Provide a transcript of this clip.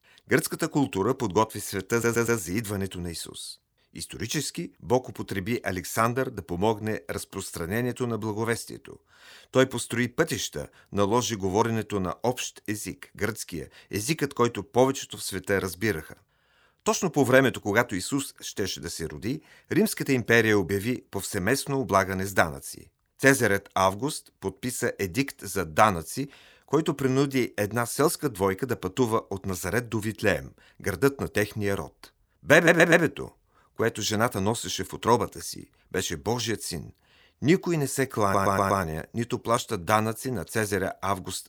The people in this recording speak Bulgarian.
Гръцката култура подготви света за идването на Исус. Исторически Бог потреби Александър да помогне разпространението на благовестието. Той построи пътища, наложи говоренето на общ език, гръцкия, езикът, който повечето в света разбираха. Точно по времето, когато Исус щеше да се роди, Римската империя обяви повсеместно облагане с данъци. Цезарет Август подписа едикт за данъци, който принуди една селска двойка да пътува от Назарет до Витлеем, градът на техния род. Бебето, което жената носеше в отробата си, беше Божият син. Никой не се кланя, нито плаща данъци на Цезаря Август